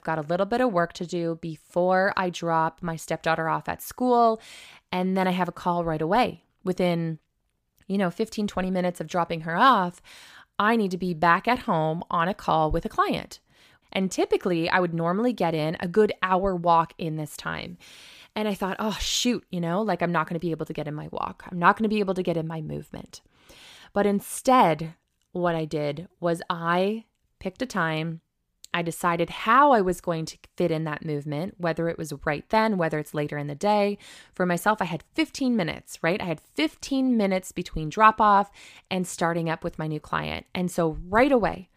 got a little bit of work to do before I drop my stepdaughter off at school. And then I have a call right away. Within, you know, 15, 20 minutes of dropping her off, I need to be back at home on a call with a client. And typically, I would normally get in a good hour walk in this time. And I thought, oh, shoot, you know, like I'm not gonna be able to get in my walk. I'm not gonna be able to get in my movement. But instead, what I did was I picked a time. I decided how I was going to fit in that movement, whether it was right then, whether it's later in the day. For myself, I had 15 minutes, right? I had 15 minutes between drop off and starting up with my new client. And so right away,